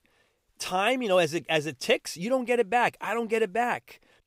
time you know as it as it ticks you don't get it back i don't get it back